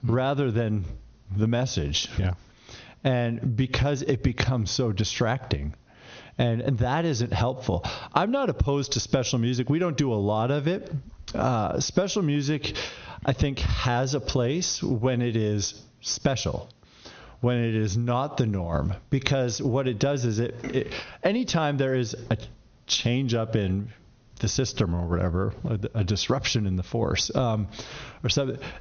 rather than the message. Yeah. And because it becomes so distracting, and, and that isn't helpful. I'm not opposed to special music. We don't do a lot of it. Uh, special music, I think, has a place when it is special. When it is not the norm, because what it does is it, it, anytime there is a change up in the system or whatever, a, a disruption in the force um, or